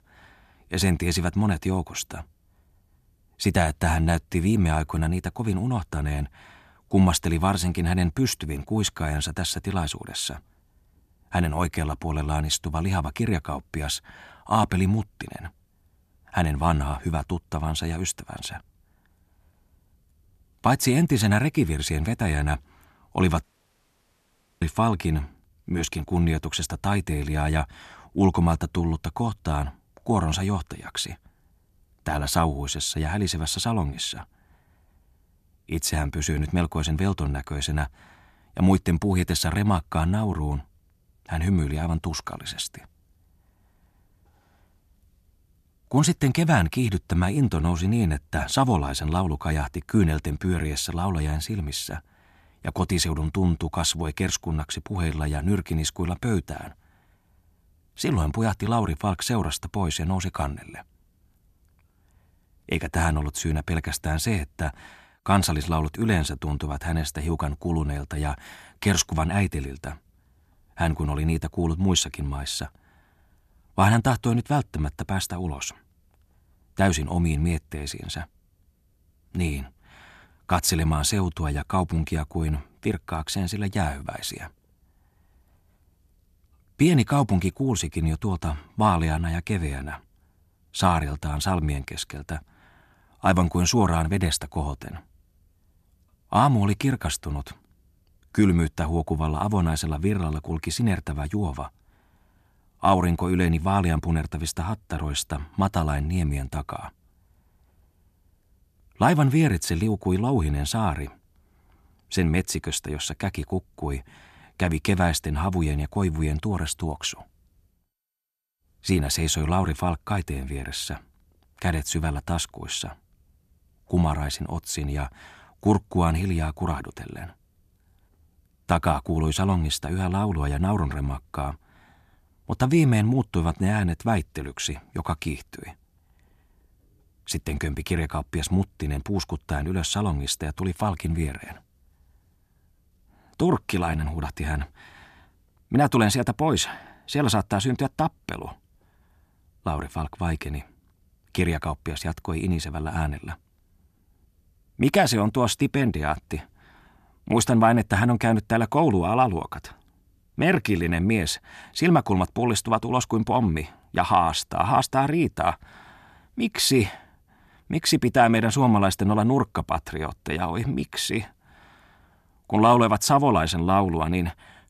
ja sen tiesivät monet joukosta. Sitä, että hän näytti viime aikoina niitä kovin unohtaneen, kummasteli varsinkin hänen pystyvin kuiskaajansa tässä tilaisuudessa. Hänen oikealla puolellaan istuva lihava kirjakauppias Aapeli Muttinen, hänen vanhaa hyvä tuttavansa ja ystävänsä. Paitsi entisenä rekivirsien vetäjänä olivat Lauri Falkin, myöskin kunnioituksesta taiteilijaa ja ulkomaalta tullutta kohtaan, kuoronsa johtajaksi. Täällä sauhuisessa ja hälisevässä salongissa. Itse hän pysyi nyt melkoisen veltonnäköisenä, ja muiden puhjetessa remakkaan nauruun hän hymyili aivan tuskallisesti. Kun sitten kevään kiihdyttämä into nousi niin, että Savolaisen laulu kajahti kyynelten pyöriessä laulajan silmissä, ja kotiseudun tuntu kasvoi kerskunnaksi puheilla ja nyrkiniskuilla pöytään, silloin pujahti Lauri Falk seurasta pois ja nousi kannelle. Eikä tähän ollut syynä pelkästään se, että Kansallislaulut yleensä tuntuvat hänestä hiukan kuluneilta ja kerskuvan äiteliltä, hän kun oli niitä kuullut muissakin maissa, vaan hän tahtoi nyt välttämättä päästä ulos, täysin omiin mietteisiinsä, niin katselemaan seutua ja kaupunkia kuin virkkaakseen sillä jäähyväisiä. Pieni kaupunki kuulsikin jo tuolta vaaleana ja keveänä, saariltaan salmien keskeltä, aivan kuin suoraan vedestä kohoten. Aamu oli kirkastunut. Kylmyyttä huokuvalla avonaisella virralla kulki sinertävä juova. Aurinko yleni vaalian punertavista hattaroista matalain niemien takaa. Laivan vieritse liukui lauhinen saari. Sen metsiköstä, jossa käki kukkui, kävi keväisten havujen ja koivujen tuores tuoksu. Siinä seisoi Lauri Falk kaiteen vieressä, kädet syvällä taskuissa. Kumaraisin otsin ja kurkkuaan hiljaa kurahdutellen. Takaa kuului salongista yhä laulua ja naurunremakkaa, mutta viimein muuttuivat ne äänet väittelyksi, joka kiihtyi. Sitten kömpi kirjakauppias Muttinen puuskuttaen ylös salongista ja tuli Falkin viereen. Turkkilainen, huudahti hän. Minä tulen sieltä pois. Siellä saattaa syntyä tappelu. Lauri Falk vaikeni. Kirjakauppias jatkoi inisevällä äänellä. Mikä se on tuo stipendiaatti? Muistan vain, että hän on käynyt täällä koulua alaluokat. Merkillinen mies. Silmäkulmat pullistuvat ulos kuin pommi. Ja haastaa, haastaa riitaa. Miksi? Miksi pitää meidän suomalaisten olla nurkkapatriotteja? Oi, miksi? Kun laulevat savolaisen laulua, niin